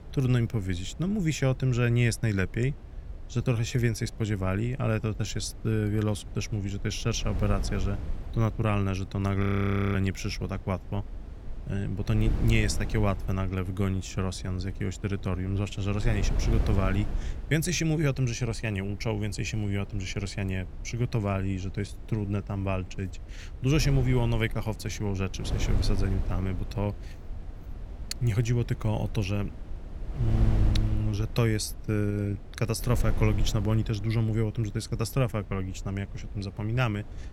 trudno mi powiedzieć no mówi się o tym że nie jest najlepiej że trochę się więcej spodziewali, ale to też jest. Wiele osób też mówi, że to jest szersza operacja, że to naturalne, że to nagle nie przyszło tak łatwo, bo to nie, nie jest takie łatwe nagle wygonić Rosjan z jakiegoś terytorium. Zwłaszcza, że Rosjanie się przygotowali. Więcej się mówi o tym, że się Rosjanie uczą, więcej się mówi o tym, że się Rosjanie przygotowali, że to jest trudne tam walczyć. Dużo się mówiło o nowej kachowce siłą rzeczy, w sensie o wysadzeniu tamy, bo to nie chodziło tylko o to, że. Że to jest katastrofa ekologiczna, bo oni też dużo mówią o tym, że to jest katastrofa ekologiczna. My jakoś o tym zapominamy,